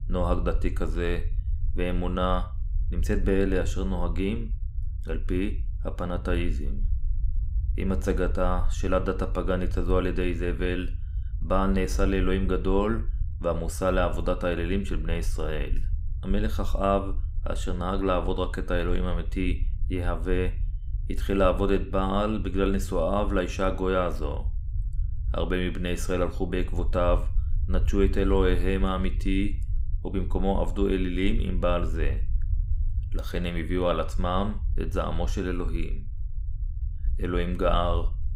נוהג דתי כזה, ואמונה, נמצאת באלה אשר נוהגים על פי הפנטאיזם. עם הצגתה של הדת הפגאניץ הזו על ידי זבל, באה נעשה לאלוהים גדול, והמושא לעבודת האלילים של בני ישראל. המלך הכאב, אשר נהג לעבוד רק את האלוהים המתי, יהוה התחיל לעבוד את בעל בגלל נישואיו לאישה הגויה הזו. הרבה מבני ישראל הלכו בעקבותיו, נטשו את אלוהיהם האמיתי, ובמקומו עבדו אלילים עם בעל זה. לכן הם הביאו על עצמם את זעמו של אלוהים. אלוהים גער